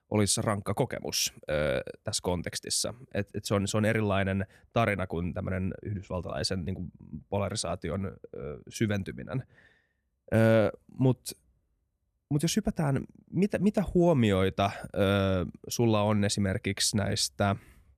olisi rankka kokemus ö, tässä kontekstissa. Et, et se, on, se on erilainen tarina kuin tämmöinen yhdysvaltalaisen niin kuin polarisaation ö, syventyminen, mutta mutta jos hypätään, mitä, mitä huomioita ö, sulla on esimerkiksi näistä